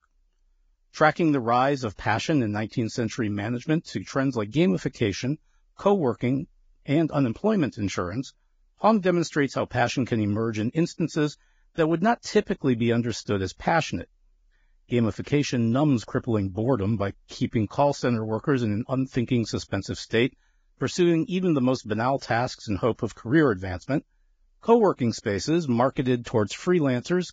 Tracking the rise of passion in 19th century management to trends like gamification, co working, and unemployment insurance, Hong demonstrates how passion can emerge in instances that would not typically be understood as passionate. Gamification numbs crippling boredom by keeping call center workers in an unthinking, suspensive state, pursuing even the most banal tasks in hope of career advancement. Coworking spaces marketed towards freelancers